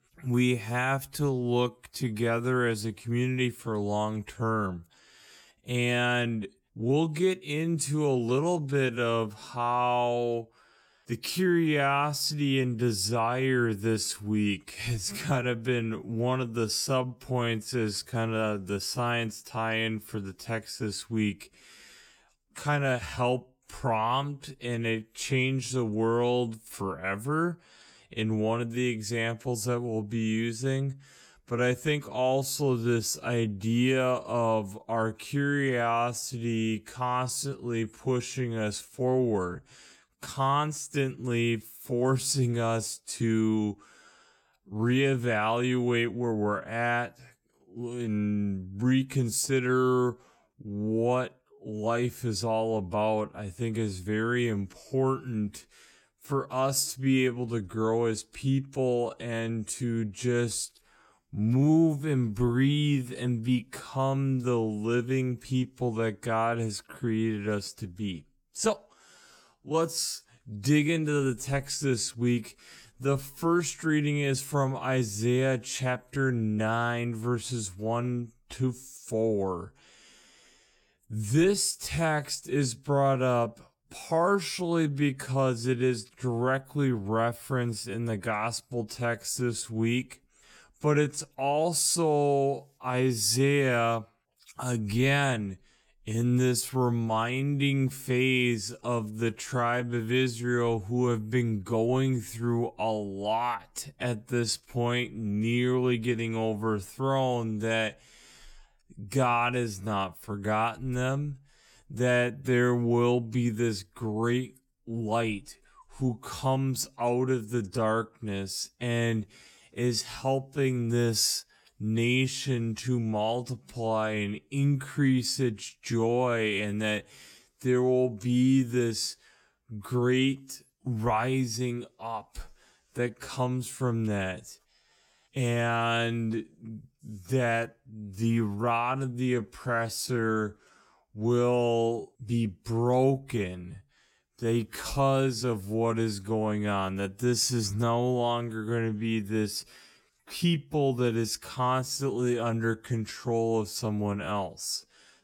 we have to look together as a community for long term. And we'll get into a little bit of how. The curiosity and desire this week has kind of been one of the subpoints is kind of the science tie-in for the text this week kind of helped prompt and it changed the world forever, in one of the examples that we'll be using. But I think also this idea of our curiosity constantly pushing us forward, constantly forcing us to reevaluate where we're at and reconsider what life is all about, I think is very important. For us to be able to grow as people and to just move and breathe and become the living people that God has created us to be. So let's dig into the text this week. The first reading is from Isaiah chapter 9, verses 1 to 4. This text is brought up partially because it is directly referenced in the gospel text this week, but it's also Isaiah again. In this reminding phase of the tribe of Israel who have been going through a lot at this point, nearly getting overthrown, that God has not forgotten them, that there will be this great light who comes out of the darkness and is helping this nation to multiply and increase its joy, and that there will be this great rising up that comes from that, and that the rod of the oppressor. Will be broken because of what is going on. That this is no longer going to be this people that is constantly under control of someone else.